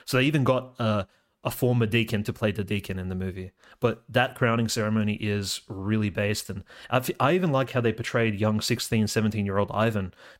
so they even got a, a former deacon to play the deacon in the movie. But that crowning ceremony is really based, and I even like how they portrayed young 16 17 year seventeen-year-old Ivan